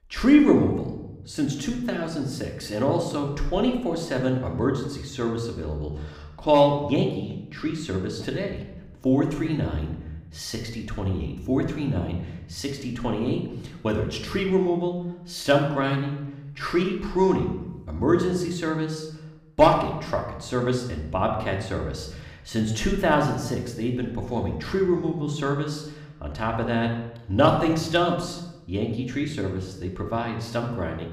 Tree removal since 2006 and also 24-7 emergency service available. Call Yankee Tree Service today, 439-6028, 439-6028. Whether it's tree removal, stump grinding, tree pruning. Emergency service, bucket truck service, and bobcat service. Since 2006, they've been performing tree removal service. On top of that, nothing stumps. Yankee Tree Service, they provide stump grinding.